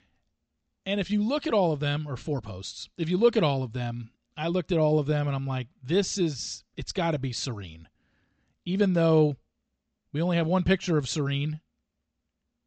and if you look at all of them or four posts if you look at all of them i looked at all of them and i'm like this is it's got to be serene even though we only have one picture of serene